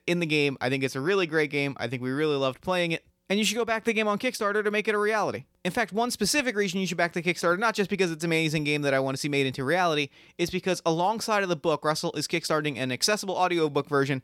in the game. I think it's a really great game. I think we really loved playing it and you should go back to the game on Kickstarter to make it a reality. In fact, one specific reason you should back the Kickstarter not just because it's an amazing game that I want to see made into reality is because alongside of the book, Russell is kickstarting an accessible audiobook version